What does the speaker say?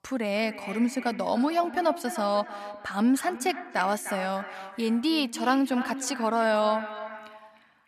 걸음수가 너무 형편없어서 밤 산책 나왔어요. 옌디 저랑 좀 같이 걸어요.